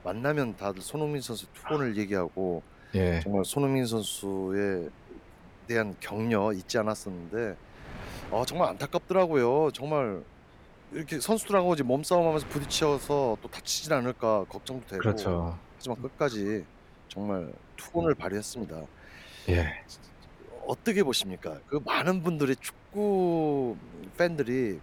만나면 다들 손흥민 선수 투혼을 얘기하고 예. 정말 손흥민 선수에 대한 격려 잊지 않았었는데 어, 정말 안타깝더라고요 정말 이렇게 선수들하고 이제 몸싸움하면서 부딪히어서 또 다치지 않을까 걱정도 되고 그렇죠. 하지만 끝까지 정말 투혼을 음. 발휘했습니다. 예. 어떻게 보십니까? 그 많은 분들의 축구 팬들이